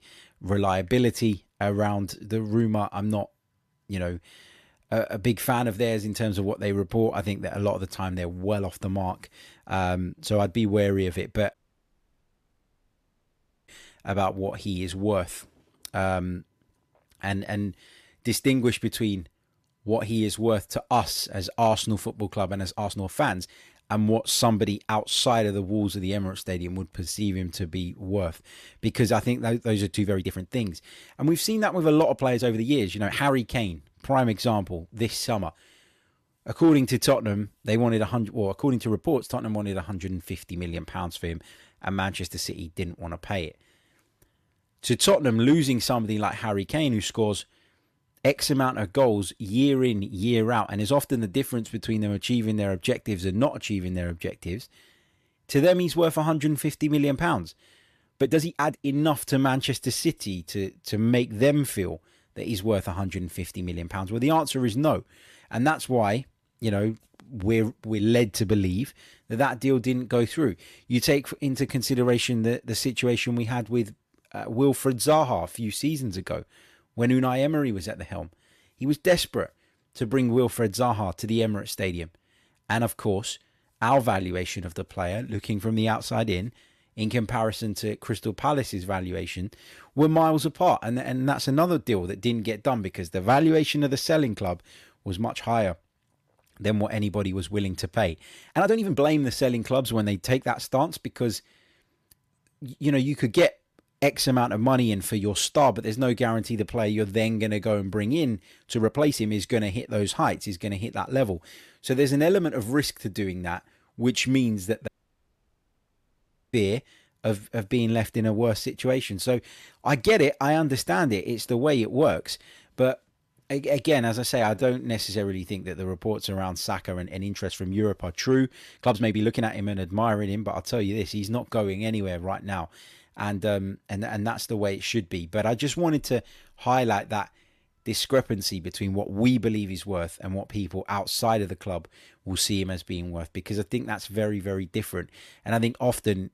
reliability around the rumor. I'm not, you know, a, a big fan of theirs in terms of what they report. I think that a lot of the time they're well off the mark. Um, so I'd be wary of it. But about what he is worth, um, and and distinguish between what he is worth to us as Arsenal Football Club and as Arsenal fans and what somebody outside of the walls of the Emirates Stadium would perceive him to be worth. Because I think that those are two very different things. And we've seen that with a lot of players over the years. You know, Harry Kane, prime example, this summer. According to Tottenham, they wanted 100... Well, according to reports, Tottenham wanted 150 million pounds for him and Manchester City didn't want to pay it. To Tottenham, losing somebody like Harry Kane, who scores... X amount of goals year in, year out, and is often the difference between them achieving their objectives and not achieving their objectives. To them, he's worth £150 million. But does he add enough to Manchester City to to make them feel that he's worth £150 million? Well, the answer is no. And that's why, you know, we're, we're led to believe that that deal didn't go through. You take into consideration the, the situation we had with uh, Wilfred Zaha a few seasons ago. When Unai Emery was at the helm, he was desperate to bring Wilfred Zaha to the Emirates Stadium. And of course, our valuation of the player, looking from the outside in, in comparison to Crystal Palace's valuation, were miles apart. And, and that's another deal that didn't get done because the valuation of the selling club was much higher than what anybody was willing to pay. And I don't even blame the selling clubs when they take that stance because, you know, you could get. X amount of money in for your star, but there's no guarantee the player you're then going to go and bring in to replace him is going to hit those heights, is going to hit that level. So there's an element of risk to doing that, which means that they fear of, of being left in a worse situation. So I get it. I understand it. It's the way it works. But Again, as I say, I don't necessarily think that the reports around Saka and, and interest from Europe are true. Clubs may be looking at him and admiring him, but I'll tell you this: he's not going anywhere right now, and um, and and that's the way it should be. But I just wanted to highlight that discrepancy between what we believe is worth and what people outside of the club will see him as being worth, because I think that's very very different. And I think often